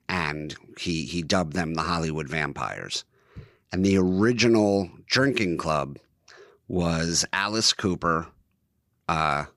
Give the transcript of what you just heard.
and he he dubbed them the Hollywood Vampires, and the original drinking club was Alice Cooper,